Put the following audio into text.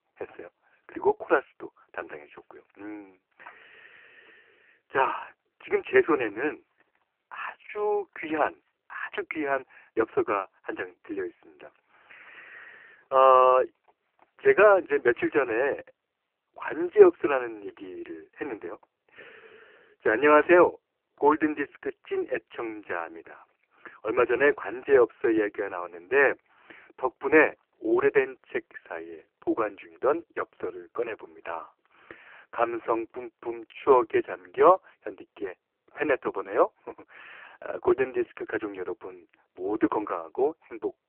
했어요. 그리고 코라스도 담당해 줬고요. 음. 자, 지금 제 손에는 아주 귀한 아주 귀한 엽서가 한장 들려 있습니다. 어 제가 이제 며칠 전에 관제엽서라는 얘기를 했는데요. 자, 안녕하세요, 골든 디스크 찐 애청자입니다. 얼마 전에 관제엽서 이야기가 나왔는데 덕분에 오래된 책 사이에 보관 중이던 엽서를 꺼내 봅니다. 감성 뿜뿜 추억에 잠겨 현디께 팬 했더 보내요. 골든 디스크 가족 여러분 모두 건강하고